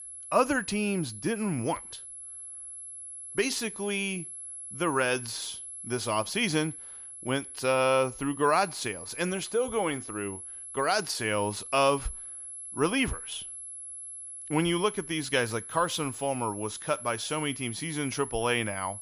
other teams didn't want. Basically, the Reds this offseason went uh, through garage sales, and they're still going through garage sales of relievers. When you look at these guys, like Carson Fulmer was cut by so many teams, he's in AAA now.